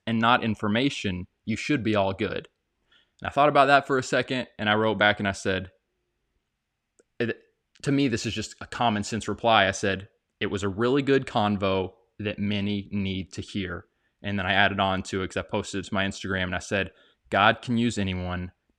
and not information, you should be all good. And I thought about that for a second and I wrote back and I said, it, To me, this is just a common sense reply. I said, It was a really good convo that many need to hear. And then I added on to it because I posted it to my Instagram and I said, God can use anyone